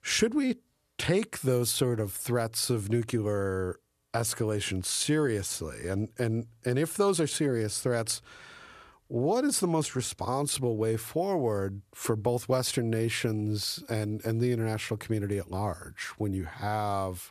should we take those sort of threats of nuclear escalation seriously and, and, and if those are serious threats, what is the most responsible way forward for both Western nations and, and the international community at large when you have